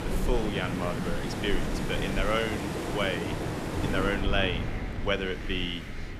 the full Jan Mardenborough experience, but in their own way. In their own lane, whether it be